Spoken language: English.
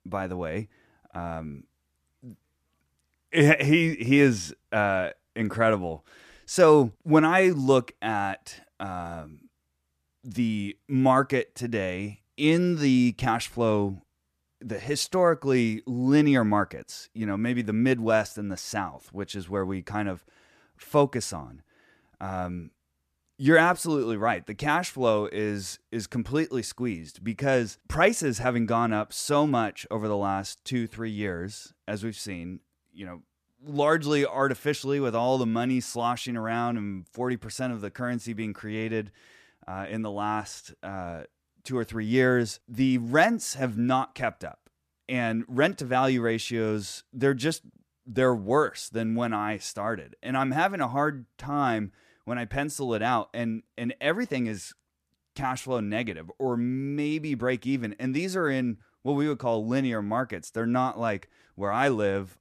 by the way um, he, he is uh, incredible so when i look at uh, the market today in the cash flow the historically linear markets you know maybe the midwest and the south which is where we kind of focus on um, you're absolutely right the cash flow is is completely squeezed because prices having gone up so much over the last 2 3 years as we've seen you know largely artificially with all the money sloshing around and 40% of the currency being created uh, in the last uh 2 or 3 years the rents have not kept up and rent to value ratios they're just they're worse than when I started and I'm having a hard time when I pencil it out and and everything is cash flow negative or maybe break even and these are in what we would call linear markets they're not like where I live